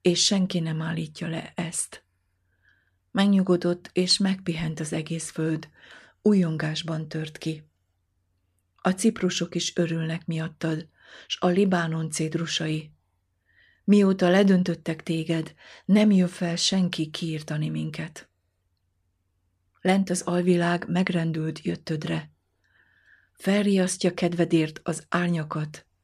és senki nem állítja le ezt. Megnyugodott és megpihent az egész föld, újongásban tört ki. A ciprusok is örülnek miattad, a libánon cédrusai. Mióta ledöntöttek téged, nem jöv fel senki kiírtani minket. Lent az alvilág megrendült jöttödre. Felriasztja kedvedért az árnyakat,